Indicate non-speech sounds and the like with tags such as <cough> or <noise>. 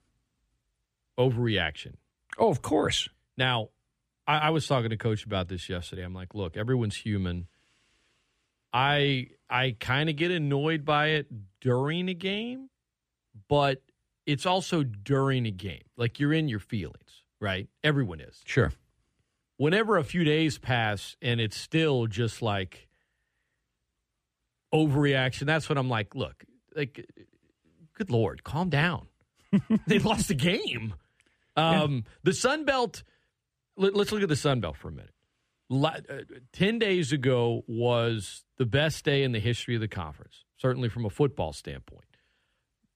overreaction. Oh, of course. Now, I, I was talking to Coach about this yesterday. I'm like, look, everyone's human. I, I kind of get annoyed by it during a game but it's also during a game like you're in your feelings right everyone is sure whenever a few days pass and it's still just like overreaction that's what i'm like look like good lord calm down <laughs> they lost a the game um, yeah. the sun belt let's look at the sun belt for a minute 10 days ago was the best day in the history of the conference certainly from a football standpoint